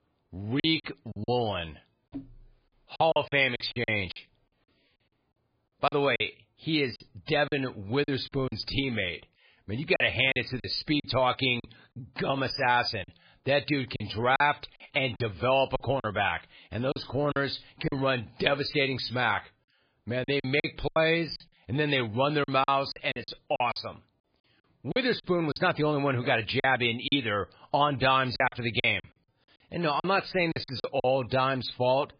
Reek Woolen. Hall of Fame exchange. By the way, he is Devin Witherspoon's teammate. Man, you got to hand it to the speed talking gum assassin. That dude can draft and develop a cornerback, and those corners can run devastating smack. Man, they make plays. And then they run their mouths and it's awesome. Witherspoon was not the only one who got a jab in either on Dimes after the game. And no, I'm not saying this is all Dimes' fault.